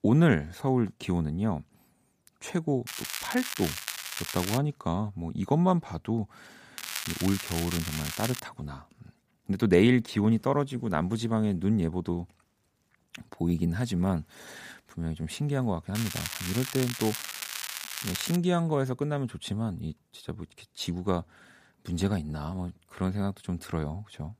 오늘 서울 기온은요. 최고 또 8도였다고 하니까 뭐 이것만 봐도 올 겨울은 정말 따뜻하구나. 근데 또 내일 기온이 떨어지고 남부지방의눈 예보도 보이긴 하지만 분명히 좀 신기한 것 같긴 합니다. 이럴 땐또 신기한 거에서 끝나면 좋지만 진짜 뭐 이렇게 지구가 문제가 있나? 뭐 그런 생각도 좀 들어요, 그렇죠.